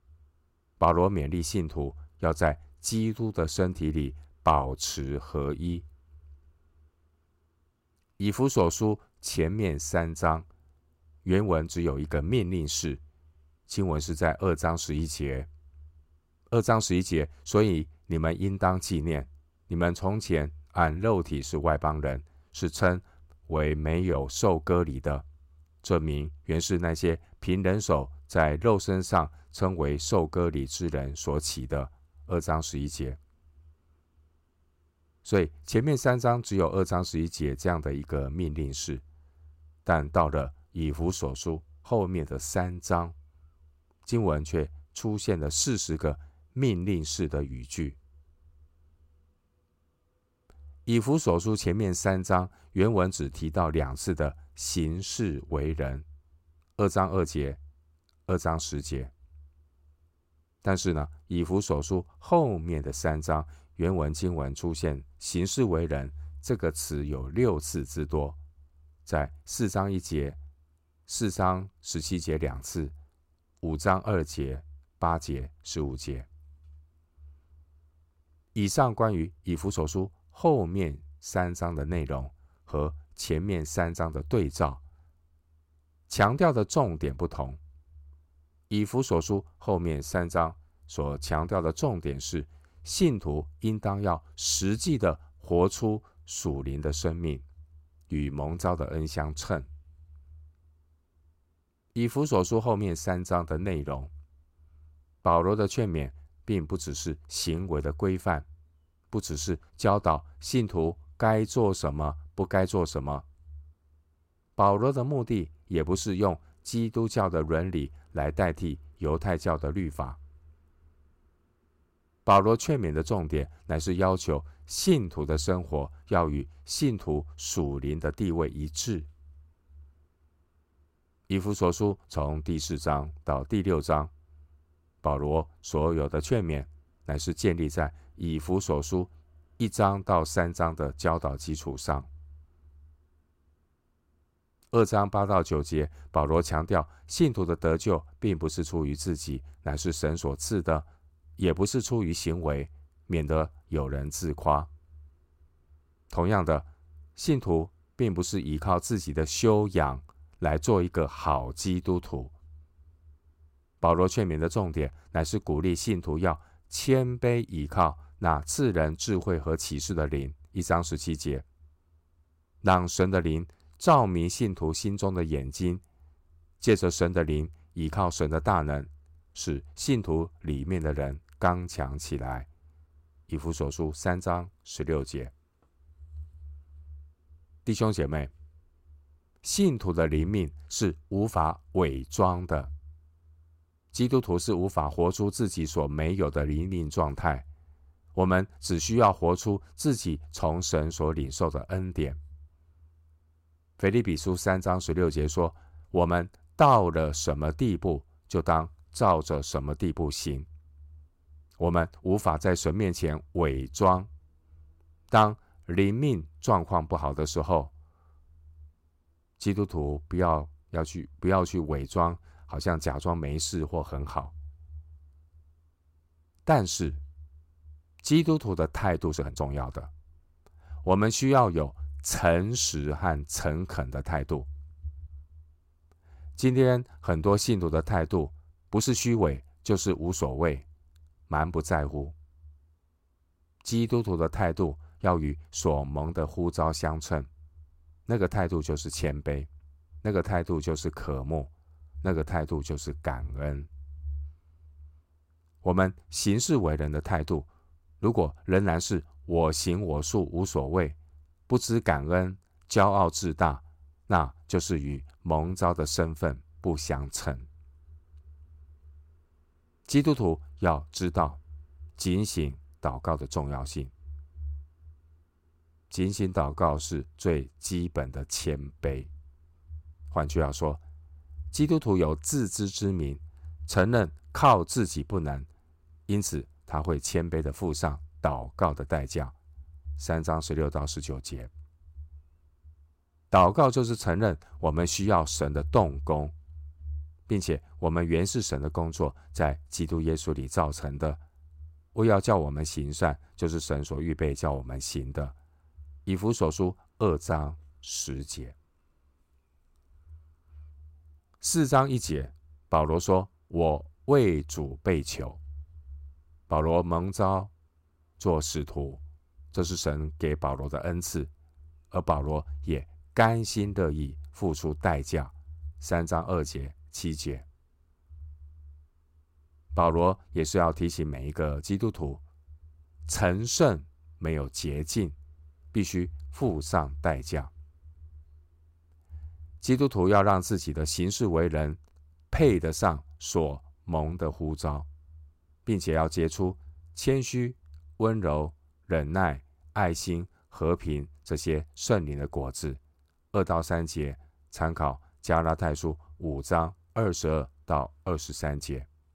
，保罗勉励信徒要在基督的身体里保持合一。以弗所书前面三章原文只有一个命令式，经文是在二章十一节。二章十一节，所以你们应当纪念，你们从前按肉体是外邦人，是称为没有受割礼的，这名原是那些凭人手在肉身上称为受割礼之人所起的。二章十一节。所以前面三章只有二章十一节这样的一个命令式，但到了以弗所书后面的三章，经文却出现了四十个。命令式的语句。以弗所书前面三章原文只提到两次的“行事为人”，二章二节、二章十节。但是呢，以弗所书后面的三章原文经文出现“行事为人”这个词有六次之多，在四章一节、四章十七节两次、五章二节、八节、十五节。以上关于以弗所书后面三章的内容和前面三章的对照，强调的重点不同。以弗所书后面三章所强调的重点是，信徒应当要实际的活出属灵的生命，与蒙召的恩相称。以弗所书后面三章的内容，保罗的劝勉。并不只是行为的规范，不只是教导信徒该做什么、不该做什么。保罗的目的也不是用基督教的伦理来代替犹太教的律法。保罗劝勉的重点乃是要求信徒的生活要与信徒属灵的地位一致。以弗所书从第四章到第六章。保罗所有的劝勉，乃是建立在以弗所书一章到三章的教导基础上。二章八到九节，保罗强调，信徒的得救并不是出于自己，乃是神所赐的，也不是出于行为，免得有人自夸。同样的，信徒并不是依靠自己的修养来做一个好基督徒。保罗劝勉的重点乃是鼓励信徒要谦卑依靠那自然智慧和启示的灵。一章十七节，让神的灵照明信徒心中的眼睛，借着神的灵依靠神的大能，使信徒里面的人刚强起来。以弗所书三章十六节，弟兄姐妹，信徒的灵命是无法伪装的。基督徒是无法活出自己所没有的灵命状态，我们只需要活出自己从神所领受的恩典。菲利比书三章十六节说：“我们到了什么地步，就当照着什么地步行。”我们无法在神面前伪装。当灵命状况不好的时候，基督徒不要要去不要去伪装。好像假装没事或很好，但是基督徒的态度是很重要的。我们需要有诚实和诚恳的态度。今天很多信徒的态度不是虚伪，就是无所谓、蛮不在乎。基督徒的态度要与所蒙的呼召相称，那个态度就是谦卑，那个态度就是渴慕。那个态度就是感恩。我们行事为人的态度，如果仍然是我行我素、无所谓、不知感恩、骄傲自大，那就是与蒙召的身份不相称。基督徒要知道，警醒祷告的重要性。警醒祷告是最基本的谦卑。换句话说。基督徒有自知之明，承认靠自己不能，因此他会谦卑的付上祷告的代价。三章十六到十九节，祷告就是承认我们需要神的动工，并且我们原是神的工作在基督耶稣里造成的。为要叫我们行善，就是神所预备叫我们行的。以弗所书二章十节。四章一节，保罗说：“我为主被囚。”保罗蒙召做使徒，这是神给保罗的恩赐，而保罗也甘心乐意付出代价。三章二节七节，保罗也是要提醒每一个基督徒，成圣没有捷径，必须付上代价。基督徒要让自己的行事为人配得上所蒙的呼召，并且要结出谦虚、温柔、忍耐、爱心、和平这些圣灵的果子。二到三节，参考加拉太书五章二十二到二十三节